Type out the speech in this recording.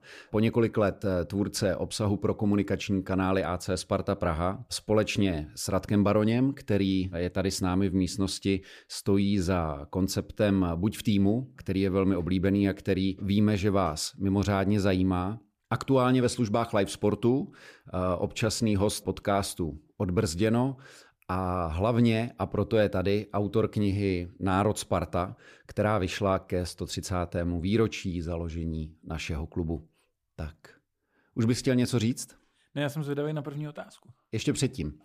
po několik let tvůrce obsahu pro komunikační kanály AC Sparta Praha, společně s Radkem Baroněm, který je tady s námi v místnosti, stojí za konceptem buď v týmu, který je velmi oblíbený a který víme, že vás mimořádně zajímá. Aktuálně ve službách Live Sportu, občasný host podcastu Odbrzděno a hlavně, a proto je tady autor knihy Národ Sparta, která vyšla ke 130. výročí založení našeho klubu. Tak, už bys chtěl něco říct? Ne, já jsem zvědavý na první otázku. Ještě předtím.